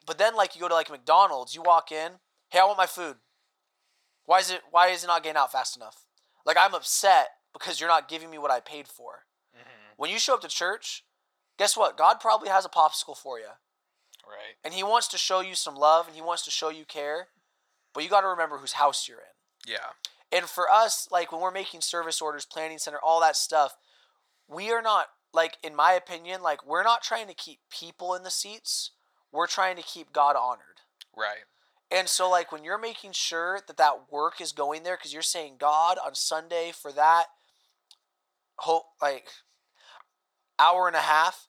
but then like you go to like McDonald's, you walk in, hey, I want my food. Why is it why is it not getting out fast enough? Like I'm upset because you're not giving me what I paid for. Mm-hmm. When you show up to church, guess what? God probably has a popsicle for you. Right. And he wants to show you some love and he wants to show you care, but you gotta remember whose house you're in. Yeah. And for us like when we're making service orders planning center all that stuff we are not like in my opinion like we're not trying to keep people in the seats we're trying to keep God honored right and so like when you're making sure that that work is going there cuz you're saying God on Sunday for that whole like hour and a half